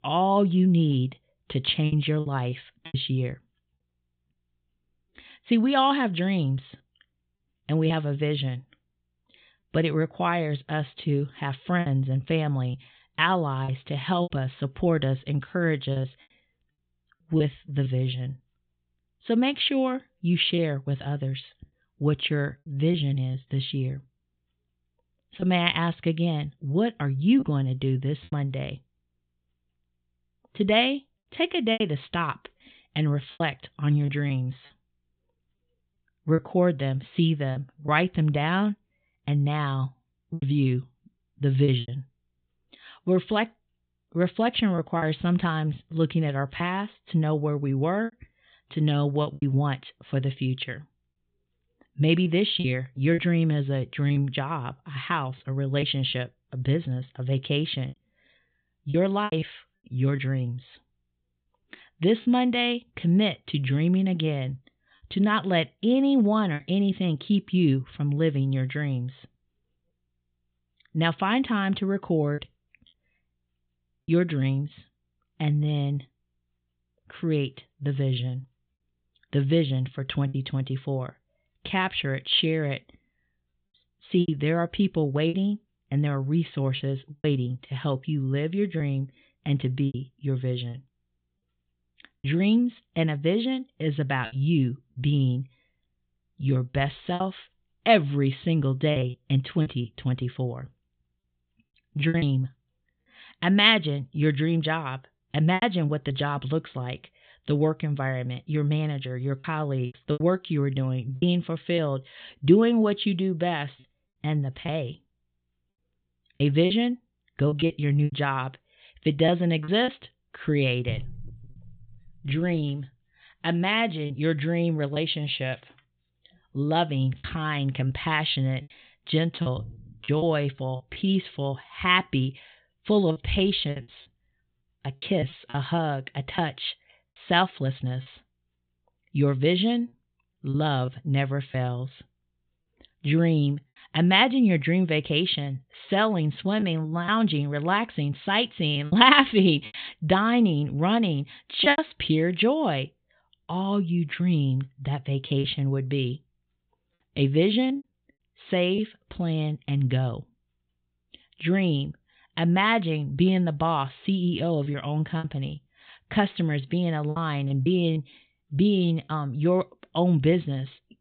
all you need to change your life this year. See, we all have dreams and we have a vision, but it requires us to have friends and family, allies to help us, support us, encourage us with the vision. So make sure you share with others what your vision is this year. So, may I ask again, what are you going to do this Monday? Today, take a day to stop and reflect on your dreams. Record them, see them, write them down, and now review the vision. Reflect, reflection requires sometimes looking at our past to know where we were, to know what we want for the future. Maybe this year, your dream is a dream job, a house, a relationship, a business, a vacation, your life, your dreams. This Monday, commit to dreaming again, to not let anyone or anything keep you from living your dreams. Now, find time to record your dreams and then create the vision, the vision for 2024. Capture it, share it. See, there are people waiting and there are resources waiting to help you live your dream and to be your vision. Dreams and a vision is about you being your best self every single day in 2024. Dream. Imagine your dream job. Imagine what the job looks like the work environment, your manager, your colleagues, the work you are doing, being fulfilled, doing what you do best, and the pay. A vision go get your new job. If it doesn't exist, create it. Dream imagine your dream relationship loving, kind, compassionate, gentle, joyful, peaceful, happy, full of patience a kiss a hug a touch selflessness your vision love never fails dream imagine your dream vacation sailing swimming lounging relaxing sightseeing laughing dining running just pure joy all you dream that vacation would be a vision save plan and go dream Imagine being the boss, CEO of your own company, customers being aligned and being being um, your own business,